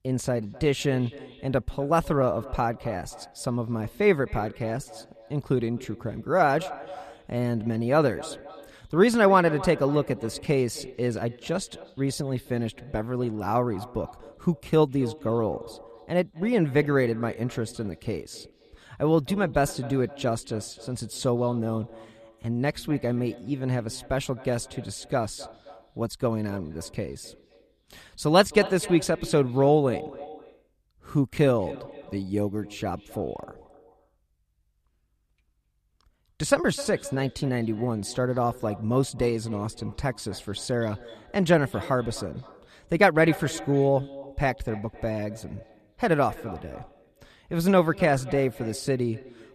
Inside Edition, and a plethora of podcasts, some of my favorite podcasts, including True Crime Garage, and many others. The reason I wanted to take a look at this case is I just recently finished Beverly Lowry's book, Who Killed These Girls? And it reinvigorated my interest in the case. I will do my best to do it justice since it's so well known. And next week, I may even have a special guest to discuss what's going on with this case. So let's get this week's episode rolling Who Killed the Yogurt Shop Four? December 6, 1991, started off like most days in Austin, Texas for Sarah and Jennifer Harbison. They got ready for school, packed their book bags, and headed off for the day. It was an overcast day for the city,